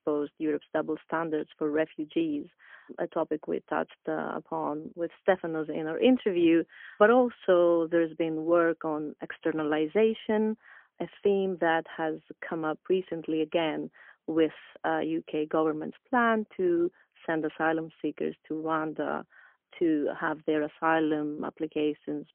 europe's double standards for refugees a topic we touched uh, upon with stefanos in our interview but also there's been work on externalization a theme that has come up recently again with uh, uk government's plan to send asylum seekers to rwanda to have their asylum applications